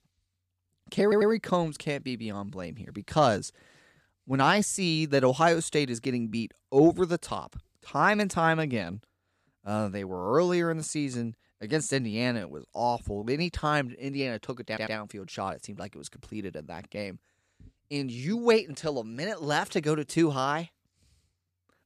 Kerry Combs can't be beyond blame here because. When I see that Ohio State is getting beat over the top time and time again, uh, they were earlier in the season against Indiana. It was awful. Anytime Indiana took a downfield shot, it seemed like it was completed in that game. And you wait until a minute left to go to two high.